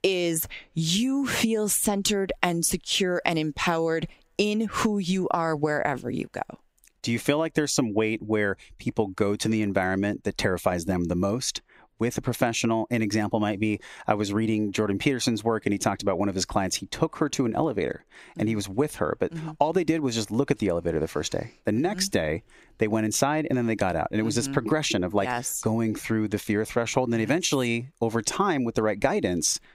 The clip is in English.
is you feel centered and secure and empowered in who you are wherever you go. Do you feel like there's some weight where people go to the environment that terrifies them the most with a professional? An example might be I was reading Jordan Peterson's work and he talked about one of his clients. He took her to an elevator and mm-hmm. he was with her, but mm-hmm. all they did was just look at the elevator the first day. The next mm-hmm. day, they went inside and then they got out. And it was mm-hmm. this progression of like yes. going through the fear threshold. And then yes. eventually, over time, with the right guidance,